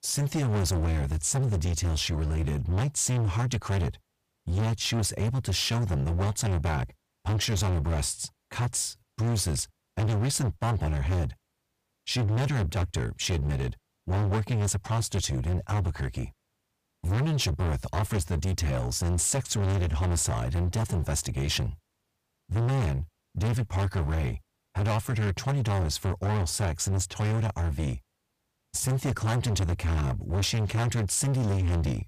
Cynthia was aware that some of the details she related might seem hard to credit yet she was able to show them the welts on her back, punctures on her breasts, cuts, bruises, and a recent bump on her head. She'd met her abductor, she admitted, while working as a prostitute in Albuquerque. Vernon Shabirth offers the details in Sex-Related Homicide and Death Investigation. The man, David Parker Ray, had offered her $20 for oral sex in his Toyota RV. Cynthia climbed into the cab where she encountered Cindy Lee Hendy,